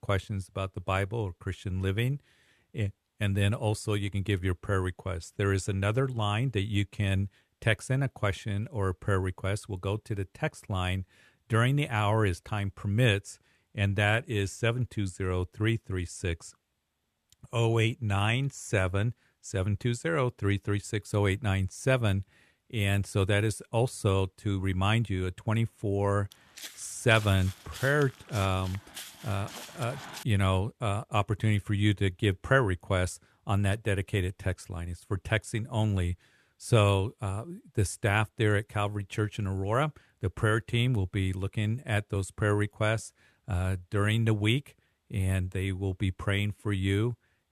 questions about the Bible or Christian living. And then also you can give your prayer request. There is another line that you can text in a question or a prayer request. We'll go to the text line during the hour as time permits. And that is 720-336-0897, 720-336-0897. And so that is also to remind you a twenty four Seven prayer, um, uh, uh, you know, uh, opportunity for you to give prayer requests on that dedicated text line. It's for texting only, so uh, the staff there at Calvary Church in Aurora, the prayer team, will be looking at those prayer requests uh, during the week, and they will be praying for you